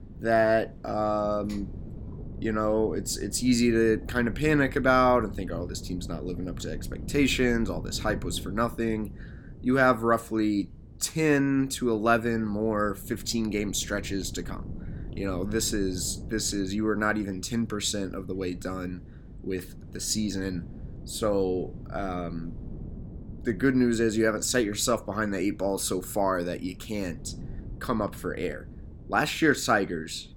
That um, you know, it's it's easy to kind of panic about and think, oh, this team's not living up to expectations. All this hype was for nothing. You have roughly 10 to 11 more 15 game stretches to come you know this is this is you are not even 10% of the way done with the season so um the good news is you haven't set yourself behind the eight ball so far that you can't come up for air last year tigers